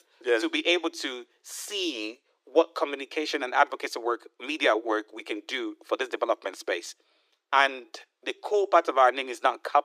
yes. to be able to see what communication and advocacy work, media work we can do for this development space. And the core cool part of our name is not